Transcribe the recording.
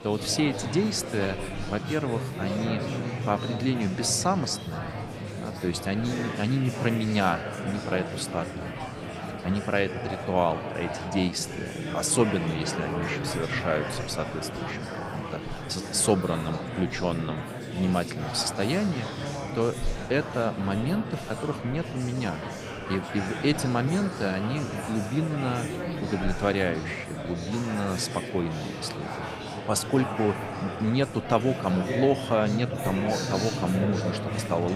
То вот все эти действия, во-первых, они по определению бессамостные, да, то есть они они не про меня, они про эту статую они про этот ритуал, про эти действия, особенно если они еще совершаются в соответствующем каком-то собранном, включенном, внимательном состоянии, то это моменты, в которых нет у меня. И в и эти моменты они глубинно удовлетворяющие, глубинно спокойные, если угодно. Поскольку нету того, кому плохо, нету тому, того, кому нужно, чтобы стало